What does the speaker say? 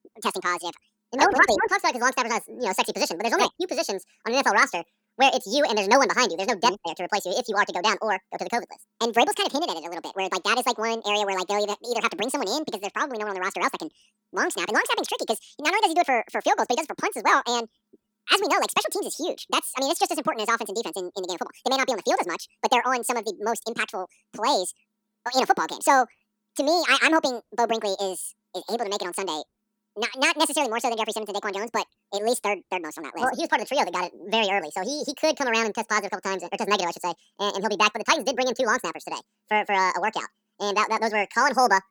testing positive. And no, one talks, no one talks about it because long snapper's not a you know a sexy position, but there's only right. a few positions on an NFL roster where it's you and there's no one behind you. There's no depth mm-hmm. there to replace you if you are to go down or go to the COVID list. And Vrabel's kind of hinted at it a little bit, where like that is like one area where like they'll either either have to bring someone in because there's probably no one on the roster else that can long snap, and long snapping is tricky because not only does he do it for for field goals, but he does it for punts as well. And as we know, like special teams is huge. That's I mean it's just as important as offense and defense in in the game of football. They may not be on the field as much, but they're on some of the most impactful plays in a football game so to me I am hoping Bo Brinkley is is able to make it on Sunday not not necessarily more so than Jeffrey Simmons and Daquan Jones but at least third third most on that list well he was part of the trio that got it very early so he, he could come around and test positive a couple times or test negative I should say and, and he'll be back but the Titans did bring in two long snappers today for for a, a workout and that, that those were Colin Holba